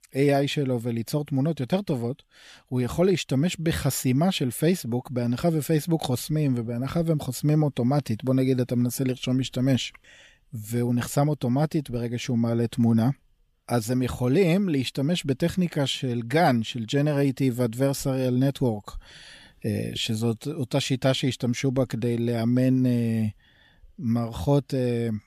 שלו וליצור תמונות יותר טובות, הוא יכול להשתמש בחסימה של פייסבוק, בהנחה ופייסבוק חוסמים, ובהנחה והם חוסמים אוטומטית, בוא נגיד, אתה מנסה לרשום משתמש, והוא נחסם אוטומטית ברגע שהוא מעלה תמונה, אז הם יכולים להשתמש בטכניקה של גן, של Generative Adversarial Network, שזאת אותה שיטה שהשתמשו בה כדי לאמן... מערכות uh,